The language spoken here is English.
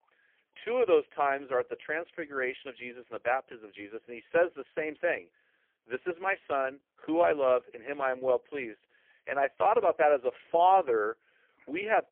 Two of those times are at the transfiguration of Jesus and the baptism of Jesus. And he says the same thing This is my son, who I love, in him I am well pleased. And I thought about that as a father. We have